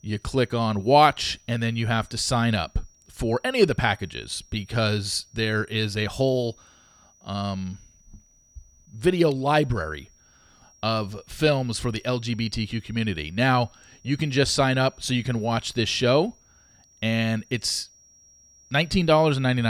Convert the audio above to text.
you click on watch and then you have to sign up for any of the packages because there is a whole um, video library of films for the lgbtq community now you can just sign up so you can watch this show and it's